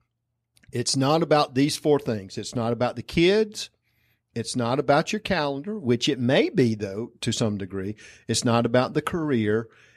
it's not about these four things. It's not about the kids. It's not about your calendar, which it may be though to some degree. It's not about the career,